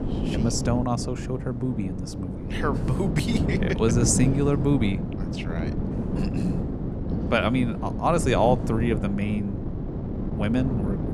Emma Stone also showed her booby in this movie her booby it was a singular booby that's right but I mean honestly, all three of the main women were